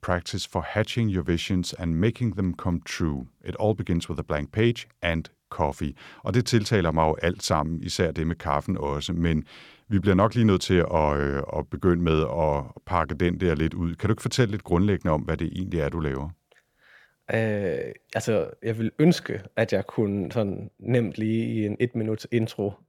practice for hatching your visions and making them come true. It all begins with a blank page and coffee. Og det tiltaler mig jo alt sammen, især det med kaffen også. Men vi bliver nok lige nødt til at, at begynde med at pakke den der lidt ud. Kan du ikke fortælle lidt grundlæggende om, hvad det egentlig er, du laver. Øh, altså jeg vil ønske, at jeg kunne sådan nemt lige i en et minuts intro, øh,